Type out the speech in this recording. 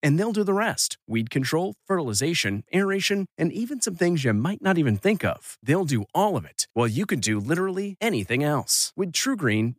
and they'll do the rest: weed control, fertilization, aeration, and even some things you might not even think of. They'll do all of it, while well, you can do literally anything else. With True Green,